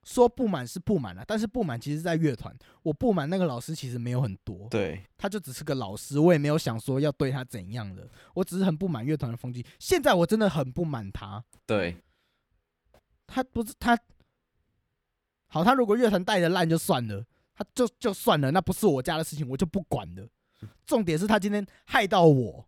说不满是不满的，但是不满其实，在乐团，我不满那个老师其实没有很多。对，他就只是个老师，我也没有想说要对他怎样的，我只是很不满乐团的风气。现在我真的很不满他。对，他不是他好，他如果乐团带的烂就算了。他就就算了，那不是我家的事情，我就不管了。重点是他今天害到我